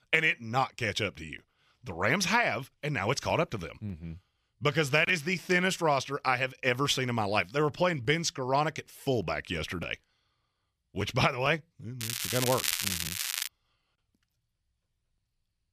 and it not catch up to you. The Rams have, and now it's caught up to them mm-hmm. because that is the thinnest roster I have ever seen in my life. They were playing Ben Skoranek at fullback yesterday, which, by the way, it kind of worked. Mm-hmm.